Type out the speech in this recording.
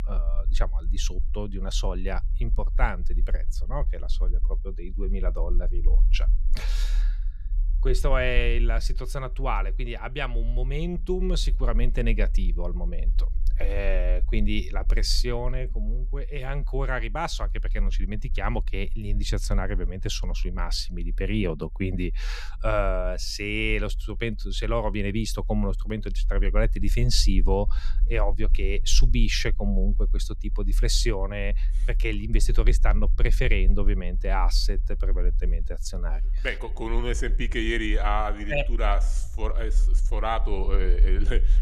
diciamo al di sotto di una soglia importante di prezzo, no? che è la soglia proprio dei 2000 dollari l'oncia. Questa è la situazione attuale, quindi abbiamo un momentum sicuramente negativo al momento. Eh, quindi la pressione, comunque, è ancora ribasso anche perché non ci dimentichiamo che gli indici azionari, ovviamente, sono sui massimi di periodo. Quindi, eh, se lo strumento se l'oro viene visto come uno strumento tra virgolette difensivo, è ovvio che subisce comunque questo tipo di flessione perché gli investitori stanno preferendo, ovviamente, asset prevalentemente azionari. Beh, con, con un SP che ieri ha addirittura eh. Sfor, eh, sforato eh, eh,